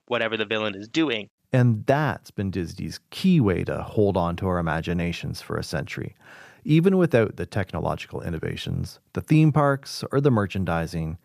whatever the villain is doing. And that's been Disney's key way to hold on to our imaginations for a century. Even without the technological innovations, the theme parks or the merchandising,